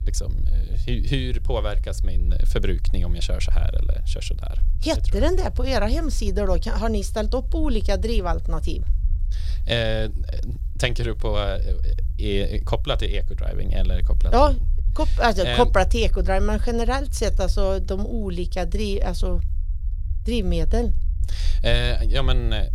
liksom, hur påverkas min förbrukning om jag kör så här eller kör så där? Hette den där på era hemsidor? då Har ni ställt upp olika drivalternativ? Eh, tänker du på eh, kopplat till EcoDriving eller kopplat till? Ja, kop, alltså, eh, kopplat till EcoDriving, men generellt sett alltså de olika driv, alltså, drivmedel eh, Ja, men